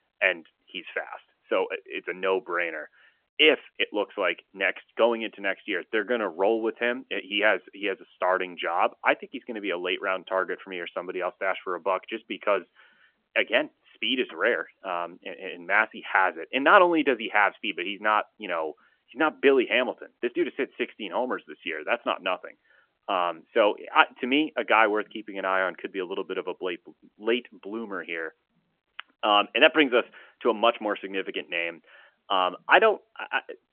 and he's fast. So it's a no brainer. If it looks like next going into next year, they're gonna roll with him. He has he has a starting job. I think he's gonna be a late round target for me or somebody else stash for a buck just because again speed is rare um and massey has it and not only does he have speed but he's not you know he's not billy hamilton this dude has hit 16 homers this year that's not nothing um so uh, to me a guy worth keeping an eye on could be a little bit of a late, late bloomer here um and that brings us to a much more significant name um i don't